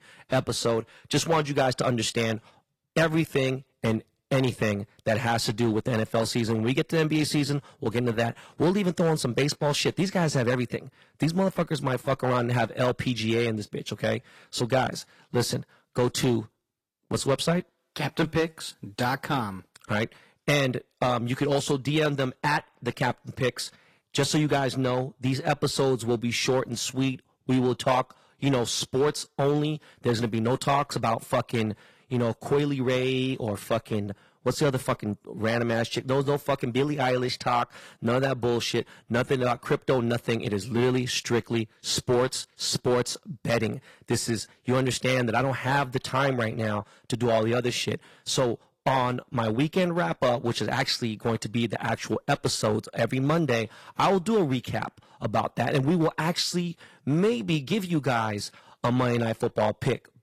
episode. Just wanted you guys to understand everything and everything. Anything that has to do with the NFL season. When we get to the NBA season, we'll get into that. We'll even throw on some baseball shit. These guys have everything. These motherfuckers might fuck around and have LPGA in this bitch. Okay. So guys, listen. Go to what's the website CaptainPicks.com. All right. And um you could also DM them at the Captain Picks. Just so you guys know, these episodes will be short and sweet. We will talk you know, sports only, there's going to be no talks about fucking, you know, Coily Ray or fucking, what's the other fucking random ass chick, no, no fucking Billie Eilish talk, none of that bullshit, nothing about crypto, nothing, it is literally strictly sports, sports betting, this is, you understand that I don't have the time right now to do all the other shit, so on my weekend wrap-up which is actually going to be the actual episodes every monday i will do a recap about that and we will actually maybe give you guys a monday Night football pick